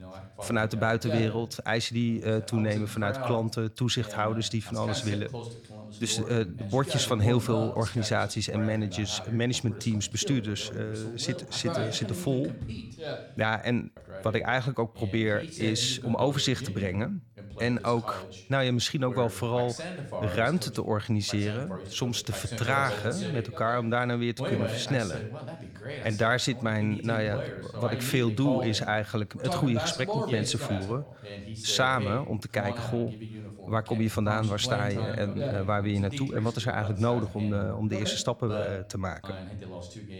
vanuit de buitenwereld, eisen die uh, toenemen vanuit klanten, toezichthouders die van alles willen. Dus uh, de bordjes van heel veel organisaties en managers, managementteams, bestuurders uh, zitten, zitten, zitten vol. Ja, en wat ik eigenlijk ook probeer is om overzicht te brengen en ook, nou ja, misschien ook wel vooral ruimte te organiseren, soms te vertragen met elkaar om daarna nou weer te kunnen versnellen. En daar zit mijn, nou ja, wat ik veel doe is eigenlijk het goede gesprek met mensen voeren, samen om te kijken, goh. Waar kom je vandaan, waar sta je en uh, waar wil je naartoe? En wat is er eigenlijk nodig om de, om de eerste stappen uh, te maken?